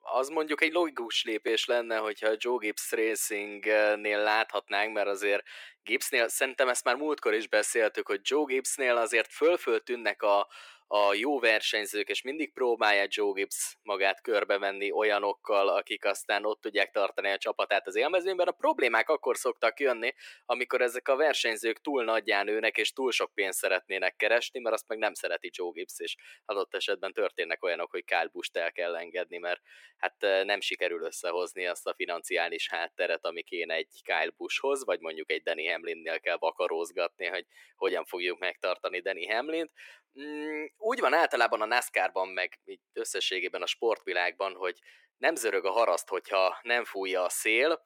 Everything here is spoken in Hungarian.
Az mondjuk egy logikus lépés lenne, hogyha Joe Gibbs Racing-nél láthatnánk, mert azért Gibbs-nél, szerintem ezt már múltkor is beszéltük, hogy Joe gibbs azért föl a a jó versenyzők, és mindig próbálja Joe Gibbs magát körbevenni olyanokkal, akik aztán ott tudják tartani a csapatát az élmezőnyben. A problémák akkor szoktak jönni, amikor ezek a versenyzők túl nagyján őnek, és túl sok pénzt szeretnének keresni, mert azt meg nem szereti Joe Gibbs, és adott esetben történnek olyanok, hogy Kyle Busch-t el kell engedni, mert hát nem sikerül összehozni azt a financiális hátteret, ami én egy Kyle Busch-hoz, vagy mondjuk egy Danny Hamlinnél kell vakarózgatni, hogy hogyan fogjuk megtartani Danny Hamlint. Mm, úgy van általában a NASCAR-ban, meg összességében a sportvilágban, hogy nem zörög a haraszt, hogyha nem fújja a szél.